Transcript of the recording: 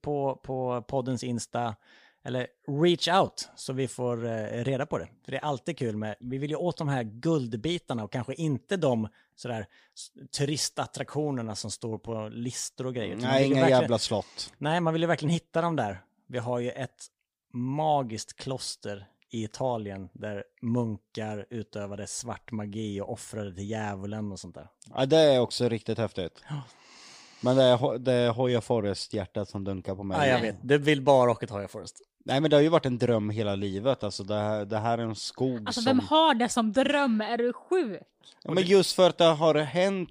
på, på poddens Insta. Eller reach out så vi får reda på det. För Det är alltid kul med, vi vill ju åt de här guldbitarna och kanske inte de sådär turistattraktionerna som står på listor och grejer. Nej, inga jävla slott. Nej, man vill ju verkligen hitta dem där. Vi har ju ett magiskt kloster i Italien där munkar utövade svart magi och offrade till djävulen och sånt där. Ja, det är också riktigt häftigt. Ja. Men det är, det är Hoya Forest-hjärtat som dunkar på mig. Ja, jag vet. Det vill bara åka ett Hoya Forest. Nej men det har ju varit en dröm hela livet, alltså det här, det här är en skog Alltså som... vem har det som dröm? Är du sjuk? Ja, men just för att det har